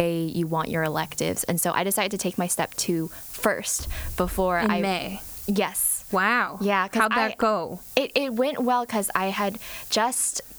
you want your electives. And so I decided to take my step two first before In I may. Yes. Wow. Yeah. How would that I, go? It it went well because I had just